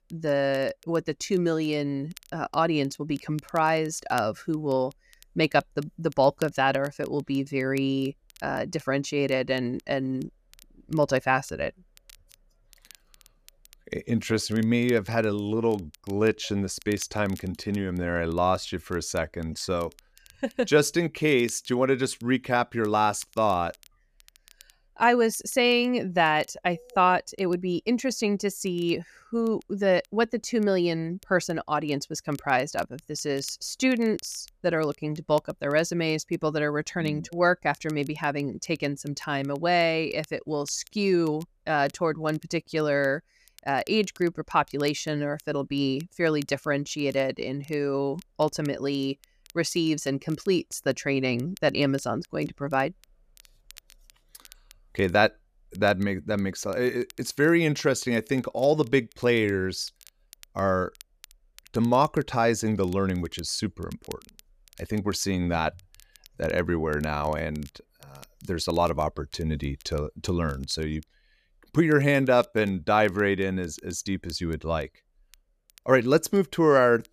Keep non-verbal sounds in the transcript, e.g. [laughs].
the what the two million uh, audience will be comprised of, who will make up the the bulk of that, or if it will be very uh, differentiated and and. Multifaceted. Interesting. We may have had a little glitch in the space time continuum there. I lost you for a second. So, [laughs] just in case, do you want to just recap your last thought? i was saying that i thought it would be interesting to see who the what the two million person audience was comprised of if this is students that are looking to bulk up their resumes people that are returning to work after maybe having taken some time away if it will skew uh, toward one particular uh, age group or population or if it'll be fairly differentiated in who ultimately receives and completes the training that amazon's going to provide Okay, that that makes that makes sense. It's very interesting. I think all the big players are democratizing the learning, which is super important. I think we're seeing that that everywhere now, and uh, there's a lot of opportunity to to learn. So you put your hand up and dive right in as as deep as you would like. All right, let's move to our